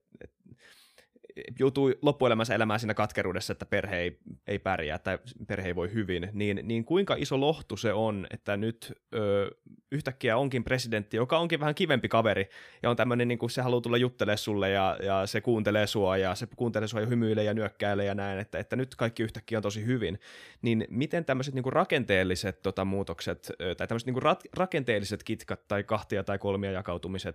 et. Joutuu loppuelämänsä elämään siinä katkeruudessa, että perhe ei, ei pärjää tai perhe ei voi hyvin, niin, niin kuinka iso lohtu se on, että nyt ö, yhtäkkiä onkin presidentti, joka onkin vähän kivempi kaveri ja on tämmöinen niin kuin se haluaa tulla juttelemaan sulle ja, ja se kuuntelee sua ja se kuuntelee sua ja hymyilee ja nyökkäilee ja näin, että, että nyt kaikki yhtäkkiä on tosi hyvin. Niin miten tämmöiset niin kuin rakenteelliset tota, muutokset tai tämmöiset niin kuin rat, rakenteelliset kitkat tai kahtia tai kolmia